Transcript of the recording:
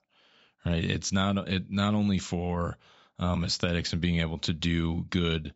Right. It's not it, not only for um, aesthetics and being able to do good